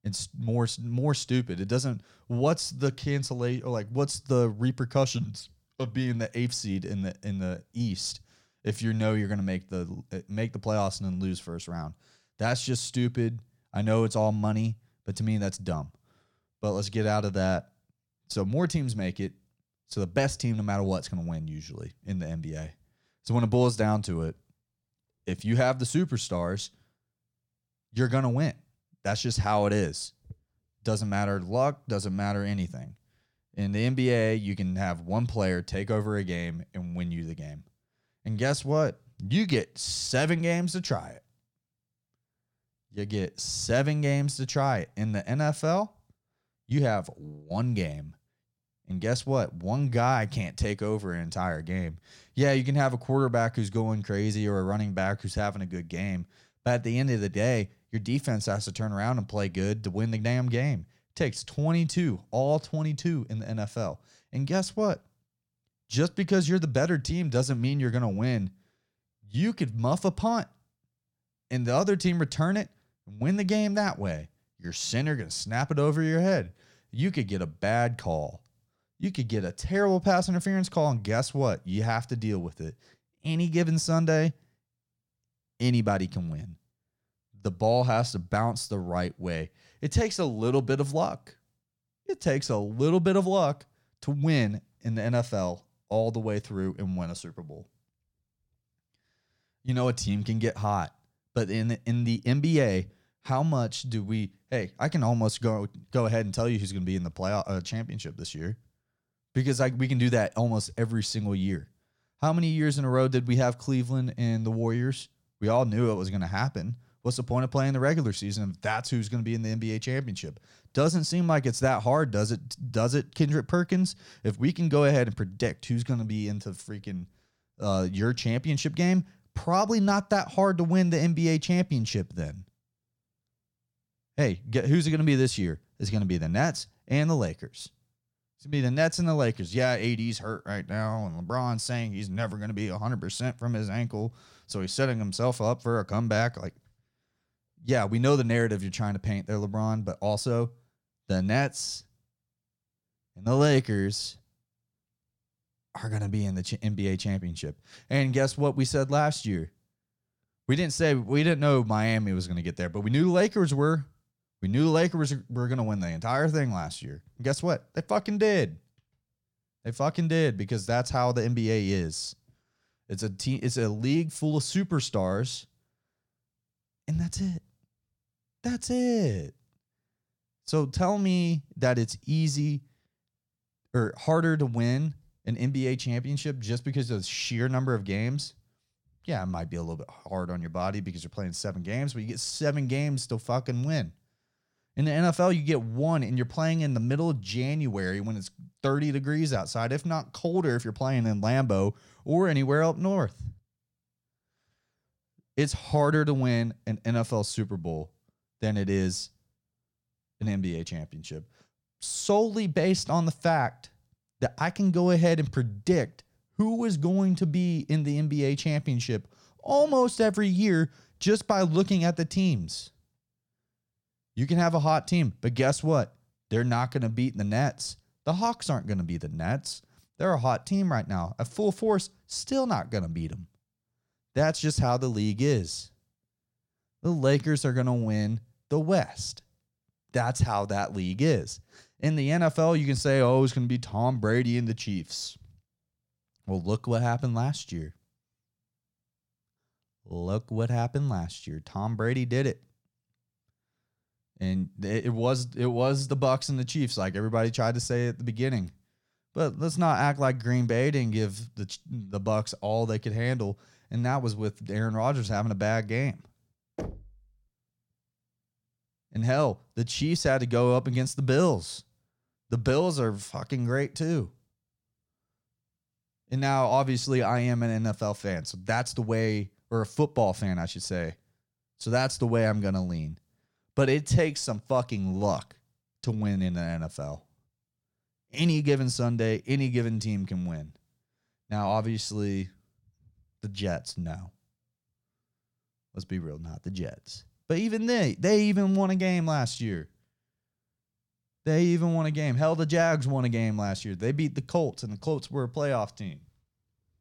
It's more, more stupid. It doesn't, what's the cancellation or like, what's the repercussions of being the eighth seed in the, in the East. If you know, you're going to make the, make the playoffs and then lose first round. That's just stupid. I know it's all money, but to me, that's dumb, but let's get out of that. So more teams make it. So the best team, no matter what's going to win usually in the NBA. So when it boils down to it, if you have the superstars, you're going to win. That's just how it is. Doesn't matter luck, doesn't matter anything. In the NBA, you can have one player take over a game and win you the game. And guess what? You get seven games to try it. You get seven games to try it. In the NFL, you have one game. And guess what? One guy can't take over an entire game. Yeah, you can have a quarterback who's going crazy or a running back who's having a good game. But at the end of the day, your defense has to turn around and play good to win the damn game. It takes 22, all 22 in the NFL. And guess what? Just because you're the better team doesn't mean you're going to win. You could muff a punt and the other team return it and win the game that way. Your center going to snap it over your head. You could get a bad call. You could get a terrible pass interference call and guess what? You have to deal with it. Any given Sunday, anybody can win. The ball has to bounce the right way. It takes a little bit of luck. It takes a little bit of luck to win in the NFL all the way through and win a Super Bowl. You know a team can get hot, but in the, in the NBA, how much do we Hey, I can almost go go ahead and tell you who's going to be in the playoff uh, championship this year. Because like we can do that almost every single year. How many years in a row did we have Cleveland and the Warriors? We all knew it was going to happen. What's the point of playing the regular season if that's who's going to be in the NBA championship? Doesn't seem like it's that hard, does it? Does it, Kindred Perkins? If we can go ahead and predict who's going to be into freaking uh, your championship game, probably not that hard to win the NBA championship. Then, hey, get, who's it going to be this year? It's going to be the Nets and the Lakers. To be the Nets and the Lakers, yeah, AD's hurt right now, and LeBron's saying he's never going to be hundred percent from his ankle, so he's setting himself up for a comeback. Like, yeah, we know the narrative you're trying to paint there, LeBron, but also the Nets and the Lakers are going to be in the cha- NBA championship. And guess what we said last year? We didn't say we didn't know Miami was going to get there, but we knew the Lakers were. We knew the Lakers were going to win the entire thing last year. And guess what? They fucking did. They fucking did because that's how the NBA is. It's a team, it's a league full of superstars. And that's it. That's it. So tell me that it's easy or harder to win an NBA championship just because of the sheer number of games? Yeah, it might be a little bit hard on your body because you're playing 7 games, but you get 7 games to fucking win. In the NFL you get one and you're playing in the middle of January when it's 30 degrees outside, if not colder if you're playing in Lambo or anywhere up north. It's harder to win an NFL Super Bowl than it is an NBA championship solely based on the fact that I can go ahead and predict who is going to be in the NBA championship almost every year just by looking at the teams. You can have a hot team, but guess what? They're not going to beat the Nets. The Hawks aren't going to be the Nets. They're a hot team right now. A full force, still not going to beat them. That's just how the league is. The Lakers are going to win the West. That's how that league is. In the NFL, you can say, oh, it's going to be Tom Brady and the Chiefs. Well, look what happened last year. Look what happened last year. Tom Brady did it. And it was it was the Bucks and the Chiefs, like everybody tried to say at the beginning, but let's not act like Green Bay didn't give the the Bucks all they could handle, and that was with Aaron Rodgers having a bad game. And hell, the Chiefs had to go up against the Bills, the Bills are fucking great too. And now, obviously, I am an NFL fan, so that's the way, or a football fan, I should say, so that's the way I'm gonna lean. But it takes some fucking luck to win in the NFL. Any given Sunday, any given team can win. Now, obviously, the Jets, no. Let's be real, not the Jets. But even they, they even won a game last year. They even won a game. Hell, the Jags won a game last year. They beat the Colts, and the Colts were a playoff team.